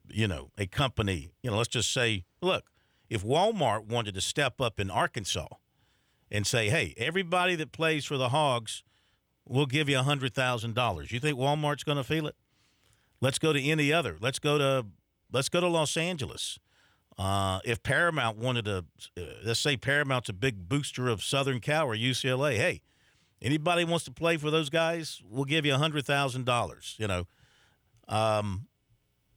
you know a company you know let's just say look if walmart wanted to step up in arkansas and say hey everybody that plays for the hogs will give you a hundred thousand dollars you think walmart's going to feel it let's go to any other let's go to let's go to los angeles uh, if Paramount wanted to, uh, let's say Paramount's a big booster of Southern Cal or UCLA, hey, anybody wants to play for those guys, we'll give you $100,000, you know. Um,